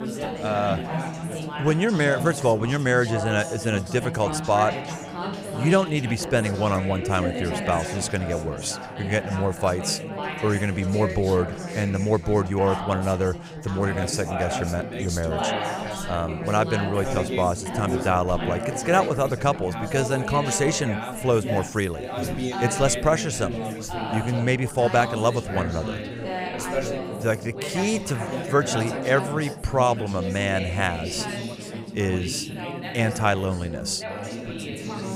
when you're married first of all when your marriage is in, a, is in a difficult spot you don't need to be spending one-on-one time with your spouse it's just gonna get worse you're gonna get into more fights or you're going to be more bored, and the more bored you are with one another, the more you're going to second guess your, ma- your marriage. Um, when I've been in really tough spots, it's time to dial up. Like, it's get out with other couples because then conversation flows more freely. Hmm. It's less pressuresome. You can maybe fall back in love with one another. Like the key to virtually every problem a man has is anti loneliness.